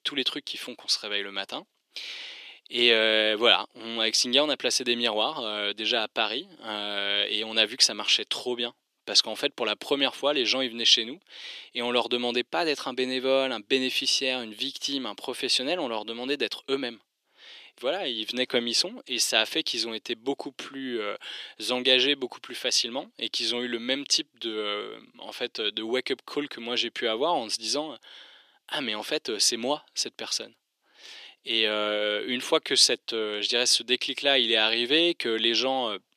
tous les trucs qui font qu'on se réveille le matin et euh, voilà on, avec Singa on a placé des miroirs euh, déjà à Paris euh, et on a vu que ça marchait trop bien parce qu'en fait pour la première fois les gens ils venaient chez nous et on leur demandait pas d'être un bénévole, un bénéficiaire, une victime, un professionnel on leur demandait d'être eux-mêmes voilà, ils venaient comme ils sont et ça a fait qu'ils ont été beaucoup plus euh, engagés, beaucoup plus facilement et qu'ils ont eu le même type de, euh, en fait, de wake-up call que moi j'ai pu avoir en se disant ah mais en fait c'est moi cette personne. Et euh, une fois que cette, euh, je dirais, ce déclic-là, il est arrivé que les gens,